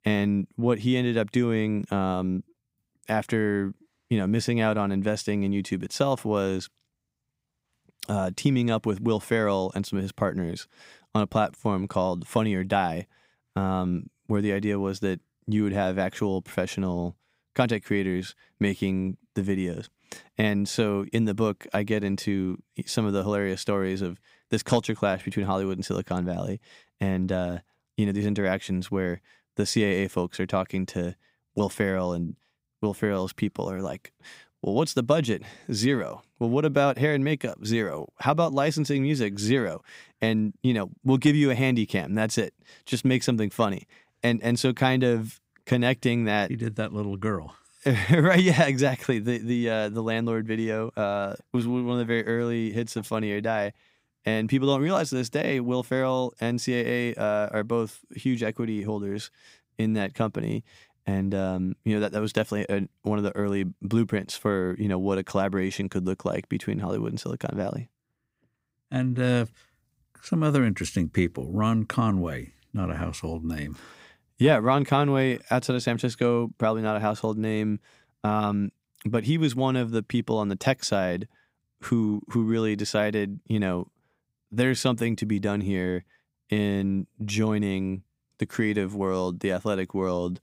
And what he ended up doing um, after, you know, missing out on investing in YouTube itself was uh, teaming up with Will Farrell and some of his partners on a platform called Funny or Die, um, where the idea was that you would have actual professional. Content creators making the videos, and so in the book I get into some of the hilarious stories of this culture clash between Hollywood and Silicon Valley, and uh, you know these interactions where the CAA folks are talking to Will Farrell and Will Farrell's people are like, "Well, what's the budget? Zero. Well, what about hair and makeup? Zero. How about licensing music? Zero. And you know, we'll give you a handy cam. That's it. Just make something funny. And and so kind of." Connecting that, he did that little girl, right? Yeah, exactly. the The, uh, the landlord video uh, was one of the very early hits of Funny or Die, and people don't realize to this day Will Ferrell and CAA uh, are both huge equity holders in that company, and um, you know that, that was definitely a, one of the early blueprints for you know what a collaboration could look like between Hollywood and Silicon Valley. And uh, some other interesting people: Ron Conway, not a household name yeah ron conway outside of san francisco probably not a household name um, but he was one of the people on the tech side who, who really decided you know there's something to be done here in joining the creative world the athletic world